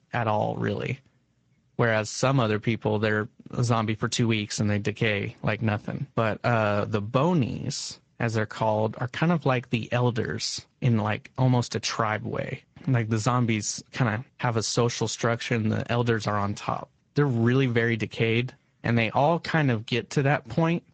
at all, really. Whereas some other people, they're a zombie for two weeks and they decay like nothing. But uh, the bonies, as they're called, are kind of like the elders in like almost a tribe way like the zombies kind of have a social structure and the elders are on top they're really very decayed and they all kind of get to that point